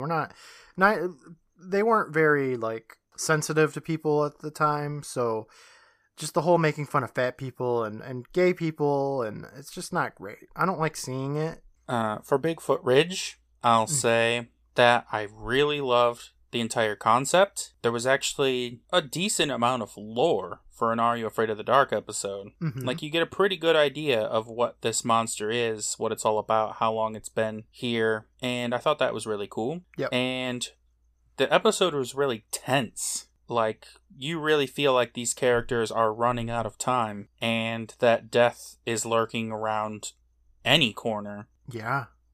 not... not they weren't very, like, sensitive to people at the time. So just the whole making fun of fat people and, and gay people, and it's just not great. I don't like seeing it. Uh, for Bigfoot Ridge, I'll say that I really loved the entire concept. There was actually a decent amount of lore for an "Are You Afraid of the Dark?" episode. Mm-hmm. Like you get a pretty good idea of what this monster is, what it's all about, how long it's been here, and I thought that was really cool. Yeah. And the episode was really tense. Like you really feel like these characters are running out of time, and that death is lurking around any corner. Yeah